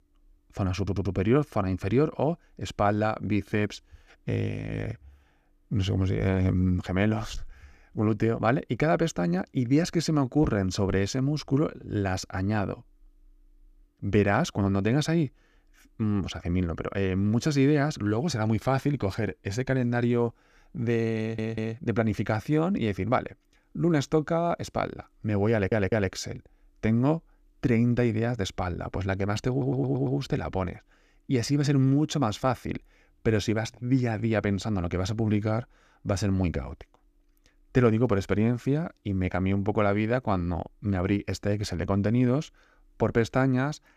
zona superior, zona inferior o espalda, bíceps, eh, no sé cómo se llama, eh, gemelos, glúteo, ¿vale? Y cada pestaña, ideas que se me ocurren sobre ese músculo, las añado. Verás cuando no tengas ahí no, pero eh, muchas ideas. Luego será muy fácil coger ese calendario de, de planificación y decir, vale, lunes toca espalda, me voy al Excel tengo 30 ideas de espalda, pues la que más te guste la pones y así va a ser mucho más fácil, pero si vas día a día pensando en lo que vas a publicar, va a ser muy caótico. Te lo digo por experiencia y me cambió un poco la vida cuando me abrí este Excel de contenidos por pestañas,